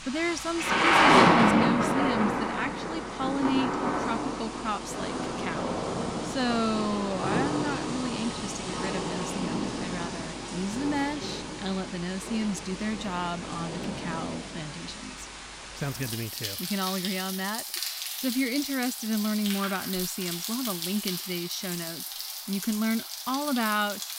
But there are some species of these noceums that actually pollinate tropical crops like cacao. So, I'm not really anxious to get rid of noceums. I'd rather use the mesh and let the noceums do their job on the cacao plantations. Sounds good to me, too. We can all agree on that. So, if you're interested in learning more about noceums, we'll have a link in today's show notes and you can learn all about.